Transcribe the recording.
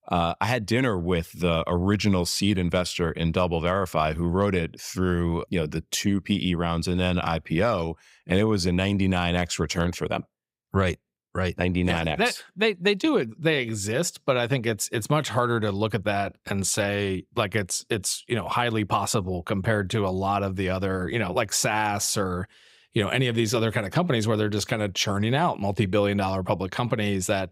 uh, I had dinner with the original seed investor in Double Verify, who wrote it through you know the two PE rounds and then IPO, and it was a 99x return for them. Right, right, 99x. They they, they do They exist, but I think it's it's much harder to look at that and say like it's it's you know highly possible compared to a lot of the other you know like SaaS or you know any of these other kind of companies where they're just kind of churning out multi-billion dollar public companies that